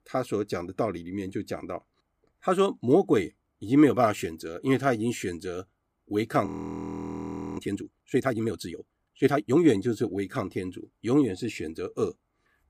他所讲的道理里面就讲到，他说魔鬼已经没有办法选择，因为他已经选择违抗天主，所以他已经没有自由，所以他永远就是违抗天主，永远是选择恶